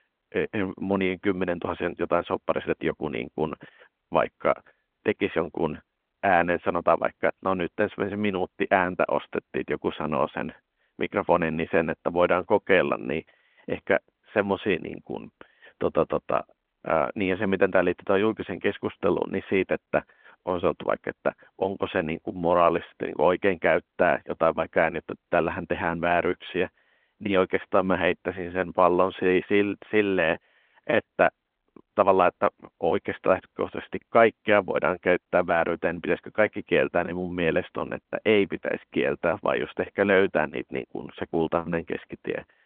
monien kymmenen tuhansien jotain sopparista, että joku niin kuin vaikka tekisi jonkun äänen, sanotaan vaikka, että no nyt ensimmäisen minuutti ääntä ostettiin, että joku sanoo sen mikrofonin, niin sen, että voidaan kokeilla, niin ehkä semmoisia niin kuin, tota, tota, ää, niin ja se miten tämä liittyy tämän julkiseen keskusteluun, niin siitä, että on sanottu vaikka, että onko se niin kuin moraalisesti niin oikein käyttää jotain vaikka ääni, että tällähän tehdään vääryksiä, niin oikeastaan mä heittäisin sen pallon silleen, sille, sille, että tavallaan, että oikeastaan lähtökohtaisesti kaikkea voidaan käyttää vääryyteen, pitäisikö kaikki kieltää, niin mun mielestä on, että ei pitäisi kieltää, vaan just ehkä löytää niin kuin se kultainen keskitie,